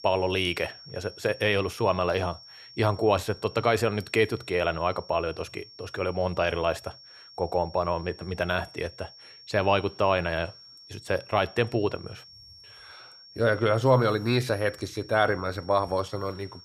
palloliike, ja se, se, ei ollut Suomella ihan, ihan kuosissa. Totta kai siellä on nyt ketjutkin elänyt aika paljon, toskin oli monta erilaista kokoonpanoa, mitä, mitä nähtiin, että se vaikuttaa aina, ja, ja sitten se raittien puute myös. Joo, ja kyllä Suomi oli niissä hetkissä äärimmäisen vahvoissa. Noin niin kuin